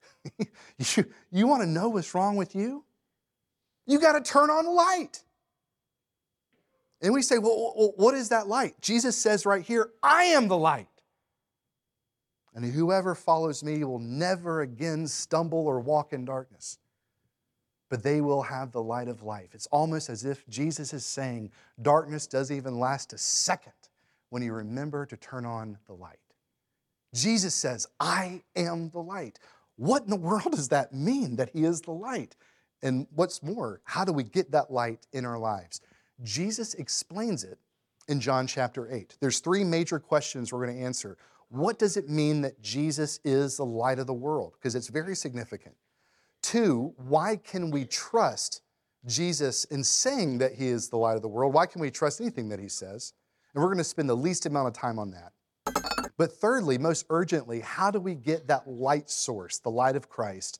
you, you want to know what's wrong with you? You got to turn on light. And we say, well, what is that light? Jesus says right here, I am the light. And whoever follows me will never again stumble or walk in darkness, but they will have the light of life. It's almost as if Jesus is saying, Darkness doesn't even last a second when you remember to turn on the light. Jesus says, I am the light. What in the world does that mean that He is the light? And what's more, how do we get that light in our lives? Jesus explains it in John chapter eight. There's three major questions we're gonna answer. What does it mean that Jesus is the light of the world? Because it's very significant. Two, why can we trust Jesus in saying that he is the light of the world? Why can we trust anything that he says? And we're gonna spend the least amount of time on that. But thirdly, most urgently, how do we get that light source, the light of Christ?